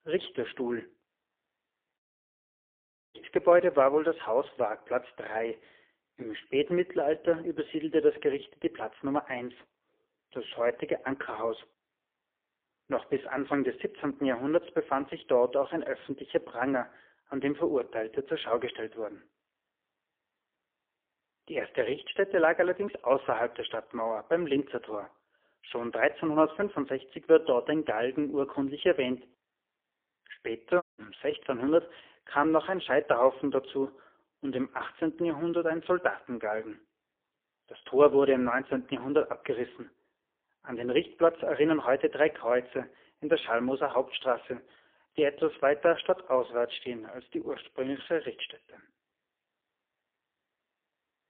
Richterstuhl. Gerichtsgebäude war wohl das Haus Wagplatz 3. Im Spätmittelalter übersiedelte das Gericht die Platznummer 1, das heutige Ankerhaus. Noch bis Anfang des 17. Jahrhunderts befand sich dort auch ein öffentlicher Pranger, an dem Verurteilte zur Schau gestellt wurden. Die erste Richtstätte lag allerdings außerhalb der Stadtmauer, beim Linzer Tor. Schon 1365 wird dort ein Galgen urkundlich erwähnt. Später, um 1600, kam noch ein Scheiterhaufen dazu und im 18. Jahrhundert ein Soldatengalgen. Das Tor wurde im 19. Jahrhundert abgerissen. An den Richtplatz erinnern heute drei Kreuze in der Schalmoser Hauptstraße, die etwas weiter stadtauswärts stehen als die ursprüngliche Richtstätte.